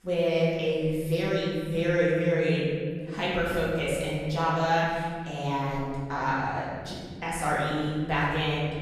with a very very very hyper focus in java and uh, j- sre backend